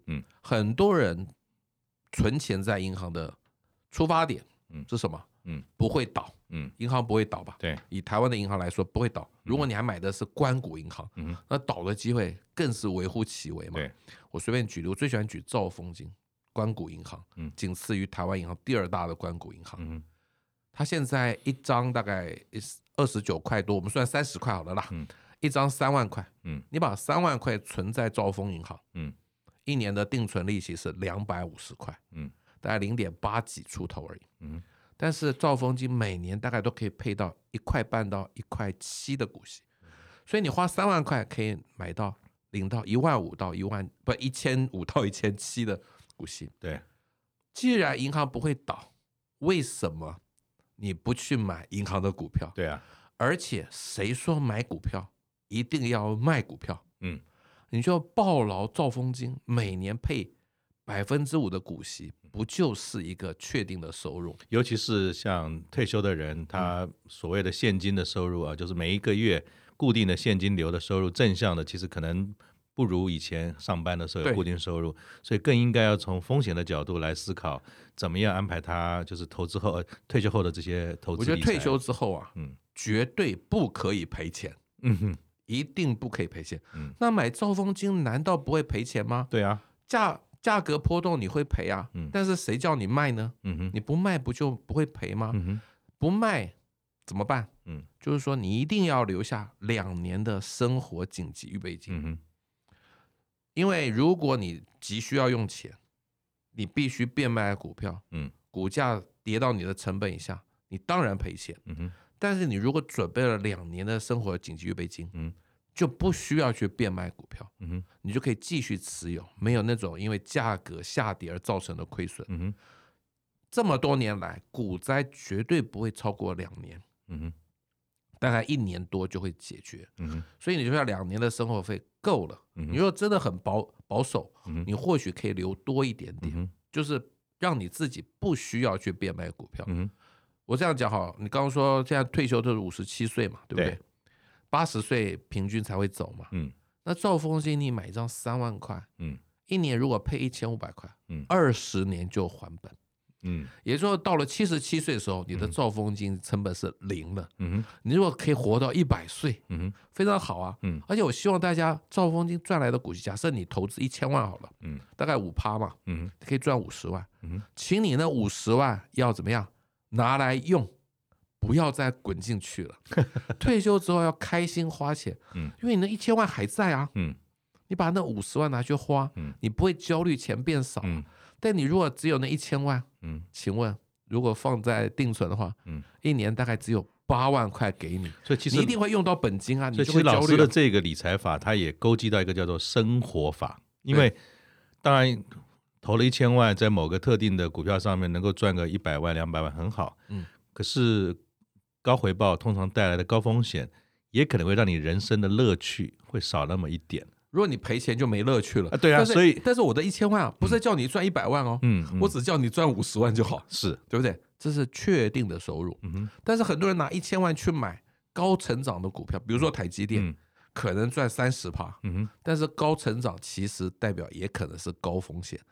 ，很多人存钱在银行的出发点。嗯，是什么？嗯，不会倒，嗯，银行不会倒吧？对，以台湾的银行来说，不会倒。如果你还买的是关谷银行，嗯，那倒的机会更是微乎其微嘛。对，我随便举例，我最喜欢举兆丰金、关谷银行，嗯，仅次于台湾银行第二大的关谷银行，嗯，它现在一张大概二十九块多，我们算三十块好了啦，嗯，一张三万块，嗯，你把三万块存在兆丰银行，嗯，一年的定存利息是两百五十块，嗯。大概零点八几出头而已，嗯，但是兆丰金每年大概都可以配到一块半到一块七的股息，所以你花三万块可以买到零到一万五到一万不一千五到一千七的股息。对，既然银行不会倒，为什么你不去买银行的股票？对啊，而且谁说买股票一定要卖股票？嗯，你就要抱牢兆丰金，每年配。百分之五的股息不就是一个确定的收入？尤其是像退休的人，他所谓的现金的收入啊，嗯、就是每一个月固定的现金流的收入，正向的，其实可能不如以前上班的时候有固定收入，所以更应该要从风险的角度来思考，怎么样安排他就是投资后退休后的这些投资。我觉得退休之后啊，嗯，绝对不可以赔钱，嗯哼，一定不可以赔钱。嗯、那买招风金难道不会赔钱吗？对啊，价。价格波动你会赔啊，但是谁叫你卖呢？你不卖不就不会赔吗？不卖怎么办？就是说你一定要留下两年的生活紧急预备金。因为如果你急需要用钱，你必须变卖股票。股价跌到你的成本以下，你当然赔钱。但是你如果准备了两年的生活紧急预备金，就不需要去变卖股票，嗯哼，你就可以继续持有，没有那种因为价格下跌而造成的亏损。嗯哼，这么多年来股灾绝对不会超过两年，嗯哼，大概一年多就会解决。嗯哼，所以你就要两年的生活费够了？嗯、你说真的很保保守、嗯，你或许可以留多一点点、嗯，就是让你自己不需要去变卖股票。嗯哼，我这样讲哈，你刚刚说现在退休都是五十七岁嘛，对不对？對八十岁平均才会走嘛，嗯，那兆丰金你买一张三万块，嗯，一年如果配一千五百块，嗯，二十年就还本，嗯，也就是說到了七十七岁的时候，你的兆丰金成本是零了，嗯，你如果可以活到一百岁，嗯，非常好啊，嗯，而且我希望大家兆丰金赚来的股息，假设你投资一千万好了，嗯，大概五趴嘛，嗯，可以赚五十万，嗯，请你那五十万要怎么样拿来用？不要再滚进去了。退休之后要开心花钱，嗯，因为你那一千万还在啊，嗯，你把那五十万拿去花，嗯、你不会焦虑钱变少。嗯，但你如果只有那一千万，嗯，请问如果放在定存的话，嗯，一年大概只有八万块给你，所以其实你一定会用到本金啊，你就会焦虑。老师的这个理财法，它也勾稽到一个叫做生活法，因为当然投了一千万在某个特定的股票上面，能够赚个一百万两百万很好，嗯，可是。高回报通常带来的高风险，也可能会让你人生的乐趣会少那么一点。如果你赔钱就没乐趣了。对啊，所以但是我的一千万不是叫你赚一百万哦，我只叫你赚五十万就好，是对不对？这是确定的收入。但是很多人拿一千万去买高成长的股票，比如说台积电。可能赚三十趴，但是高成长其实代表也可能是高风险